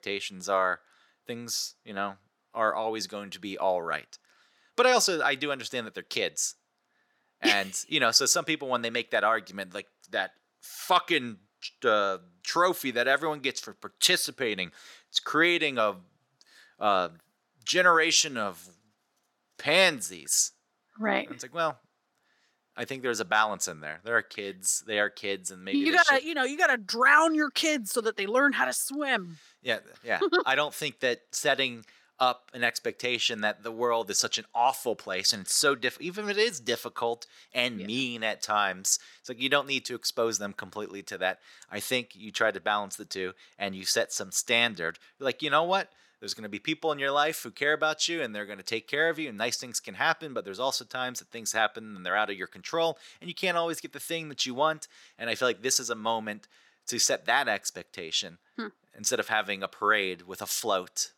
are things you know are always going to be all right but i also i do understand that they're kids and you know so some people when they make that argument like that fucking uh, trophy that everyone gets for participating it's creating a, a generation of pansies right and it's like well i think there's a balance in there there are kids they are kids and maybe you gotta should. you know you gotta drown your kids so that they learn how to swim yeah yeah i don't think that setting up an expectation that the world is such an awful place and it's so difficult even if it is difficult and yeah. mean at times it's like you don't need to expose them completely to that i think you try to balance the two and you set some standard like you know what there's going to be people in your life who care about you, and they're going to take care of you, and nice things can happen. But there's also times that things happen and they're out of your control, and you can't always get the thing that you want. And I feel like this is a moment to set that expectation hmm. instead of having a parade with a float,